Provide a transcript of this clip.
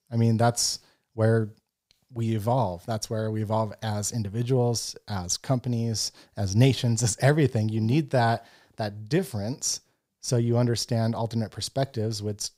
I mean that's where. We evolve. That's where we evolve as individuals, as companies, as nations, as everything. You need that that difference, so you understand alternate perspectives, which